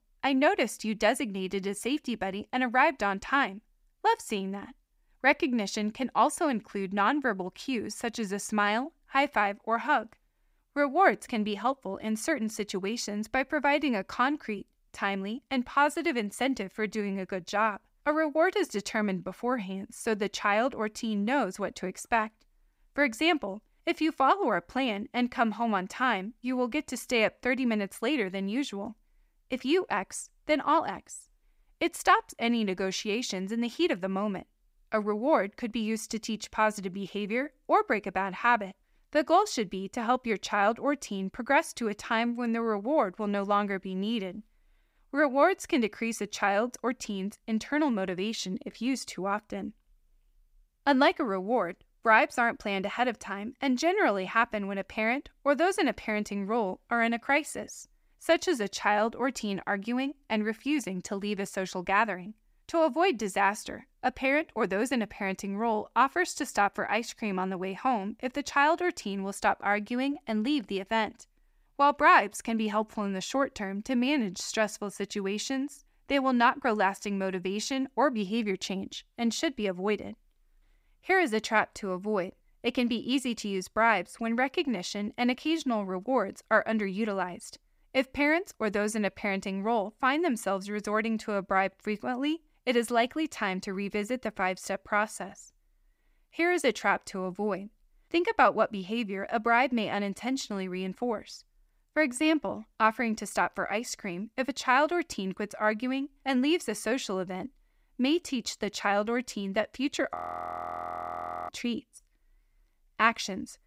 I noticed you designated a safety buddy and arrived on time. Love seeing that. Recognition can also include nonverbal cues such as a smile, high five, or hug. Rewards can be helpful in certain situations by providing a concrete, timely, and positive incentive for doing a good job. A reward is determined beforehand so the child or teen knows what to expect. For example, if you follow our plan and come home on time, you will get to stay up 30 minutes later than usual. If you X, then I'll X. It stops any negotiations in the heat of the moment. A reward could be used to teach positive behavior or break a bad habit. The goal should be to help your child or teen progress to a time when the reward will no longer be needed. Rewards can decrease a child's or teen's internal motivation if used too often. Unlike a reward, bribes aren't planned ahead of time and generally happen when a parent or those in a parenting role are in a crisis, such as a child or teen arguing and refusing to leave a social gathering. To avoid disaster, a parent or those in a parenting role offers to stop for ice cream on the way home if the child or teen will stop arguing and leave the event. While bribes can be helpful in the short term to manage stressful situations, they will not grow lasting motivation or behavior change and should be avoided. Here is a trap to avoid. It can be easy to use bribes when recognition and occasional rewards are underutilized. If parents or those in a parenting role find themselves resorting to a bribe frequently, it is likely time to revisit the five step process. Here is a trap to avoid. Think about what behavior a bribe may unintentionally reinforce. For example, offering to stop for ice cream if a child or teen quits arguing and leaves a social event may teach the child or teen that future treats. Actions.